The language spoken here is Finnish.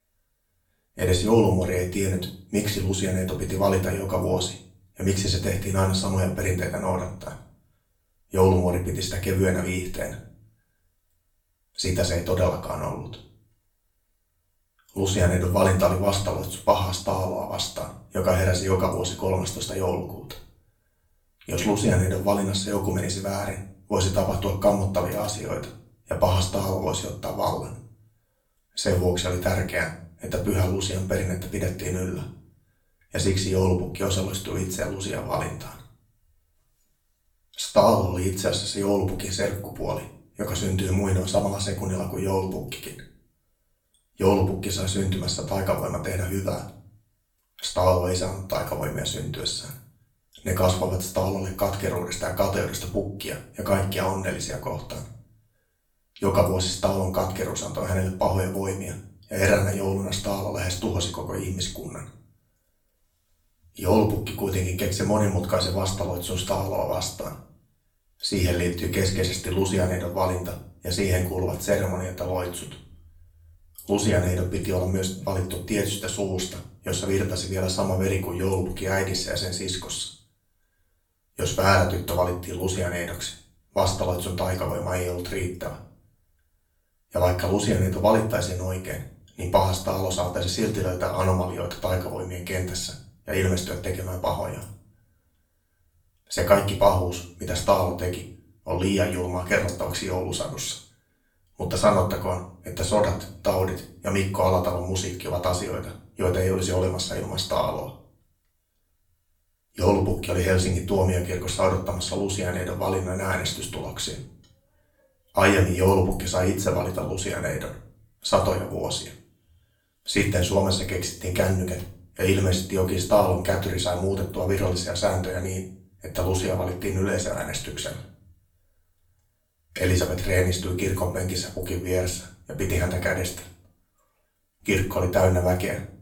Edes joulumuori ei tiennyt, miksi Lusianeito piti valita joka vuosi ja miksi se tehtiin aina samoja perinteitä noudattaen. Joulumuori piti sitä kevyenä viihteenä. Sitä se ei todellakaan ollut. Lusianeidon valinta oli vastaloitsu pahaa staaloa vastaan, joka heräsi joka vuosi 13. joulukuuta. Jos Lusianeidon valinnassa joku menisi väärin, Voisi tapahtua kammottavia asioita ja paha Staalo voisi ottaa vallan. Sen vuoksi oli tärkeää, että pyhän lusian perinnettä pidettiin yllä. Ja siksi joulupukki osallistui itse lusian valintaan. Staalo oli itse asiassa se joulupukin serkkupuoli, joka syntyi muinoin samalla sekunnilla kuin joulupukkikin. Joulupukki sai syntymässä taikavoiman tehdä hyvää. Staalo ei saanut taikavoimia syntyessään ne kasvavat staalalle katkeruudesta ja kateudesta pukkia ja kaikkia onnellisia kohtaan. Joka vuosi Staalon katkeruus antoi hänelle pahoja voimia, ja eräänä jouluna Staalo lähes tuhosi koko ihmiskunnan. Joulupukki kuitenkin keksi monimutkaisen vastaloitsun Staaloa vastaan. Siihen liittyy keskeisesti Lusianeidon valinta, ja siihen kuuluvat seremoniat ja loitsut. Lusianeidon piti olla myös valittu tietystä suvusta, jossa virtasi vielä sama veri kuin joulupukki äidissä ja sen siskossa. Jos väärä tyttö valittiin Lusian vastaloitsun taikavoima ei ollut riittävä. Ja vaikka Lusian valittaisiin oikein, niin pahasta alo saattaisi silti löytää anomalioita taikavoimien kentässä ja ilmestyä tekemään pahojaan. Se kaikki pahuus, mitä Staalo teki, on liian julmaa kerrottavaksi joulusadussa. Mutta sanottakoon, että sodat, taudit ja Mikko Alatalon musiikki ovat asioita, joita ei olisi olemassa ilman Staaloa. Joulupukki oli Helsingin tuomiokirkossa odottamassa lusianeidon valinnan äänestystuloksia. Aiemmin joulupukki sai itse valita lusianeidon. Satoja vuosia. Sitten Suomessa keksittiin kännykät ja ilmeisesti jokin staalon kätyri sai muutettua virallisia sääntöjä niin, että lusia valittiin yleisöäänestyksellä. Elisabeth reenistui kirkon penkissä pukin vieressä ja piti häntä kädestä. Kirkko oli täynnä väkeä